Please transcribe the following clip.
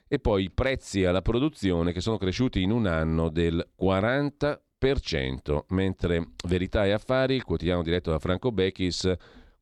e poi i prezzi alla produzione che sono cresciuti in un anno del 40%, mentre Verità e Affari, il quotidiano diretto da Franco Becchis,